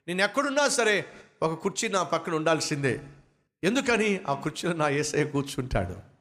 నేను ఎక్కడున్నా సరే ఒక కుర్చీ నా పక్కన ఉండాల్సిందే ఎందుకని ఆ కుర్చీలో నా యేసయ్య కూర్చుంటాడు